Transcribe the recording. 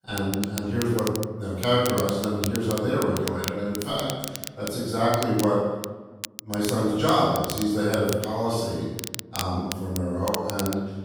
and and here's what you know characterizes them, and here's how they're regulated." And in fact, that's exactly what my son's job is. He's the head of policy um, for Neuro and